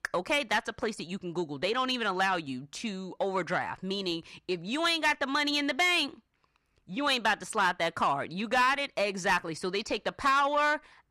okay that's a place that you can google they don't even allow you to overdraft meaning if you ain't got the money in the bank you ain't about to slide that card you got it exactly so they take the power